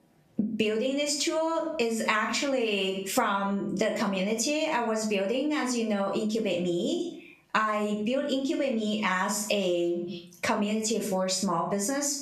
Building this tool is actually from the community I was building, as you know, Incubate Me. I built Incubate Me as a community for small business